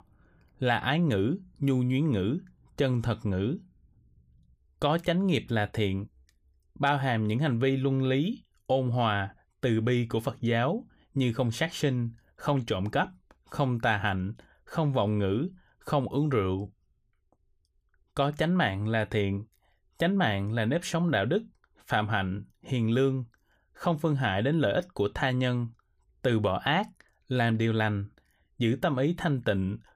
là ái ngữ nhu nhuyến ngữ chân thật ngữ có chánh nghiệp là thiện bao hàm những hành vi luân lý ôn hòa từ bi của phật giáo như không sát sinh không trộm cắp không tà hạnh không vọng ngữ không uống rượu có chánh mạng là thiện chánh mạng là nếp sống đạo đức phạm hạnh hiền lương không phương hại đến lợi ích của tha nhân từ bỏ ác làm điều lành giữ tâm ý thanh tịnh